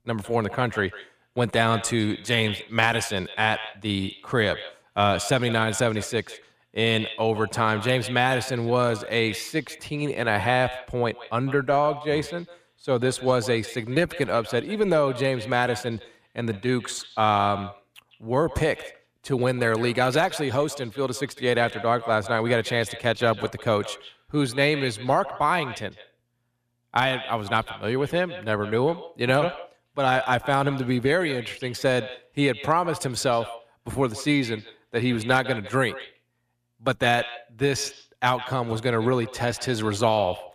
number four in the country, went down to James Madison at the crib, uh, 79 76 in overtime. James Madison was a 16 and a half point underdog, Jason. So this was a significant upset, even though James Madison and the Dukes um, were picked to win their league. I was actually hosting Field of Sixty Eight after dark last night. We got a chance to catch up with the coach, whose name is Mark Byington. I I was not familiar with him, never knew him, you know, but I I found him to be very interesting. Said he had promised himself before the season that he was not going to drink, but that this. Outcome was going to really test his resolve.